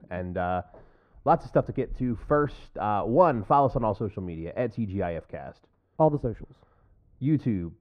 and uh, lots of stuff to get to first uh, one follow us on all social media at tgifcast all the socials